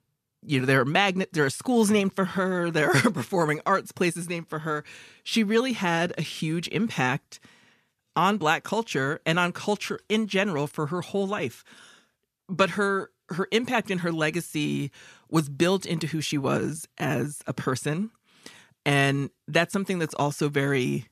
you know there are magnet there are schools named for her, there are performing arts places named for her. She really had a huge impact on black culture and on culture in general for her whole life. But her her impact and her legacy was built into who she was as a person. And that's something that's also very